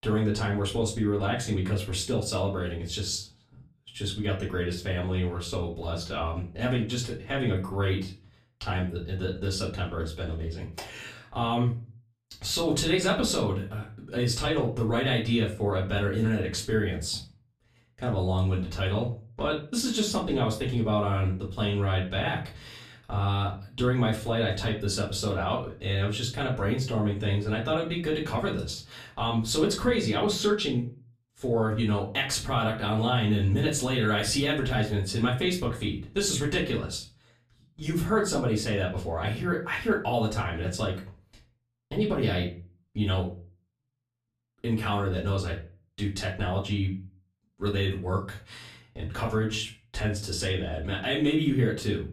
During the time we're supposed to be relaxing, because we're still celebrating, it's just, it's just we got the greatest family. We're so blessed. Um, having just having a great time the, the, this September has been amazing. Um, so today's episode is titled "The Right Idea for a Better Internet Experience." Kind of a long winded title, but this is just something I was thinking about on the plane ride back. Uh, during my flight, I typed this episode out, and I was just kind of brainstorming things, and I thought it'd be good to cover this. Um, so it's crazy. I was searching for you know X product online, and minutes later, I see advertisements in my Facebook feed. This is ridiculous. You've heard somebody say that before. I hear I hear it all the time, and it's like anybody I you know encounter that knows I do technology related work and coverage tends to say that maybe you hear it too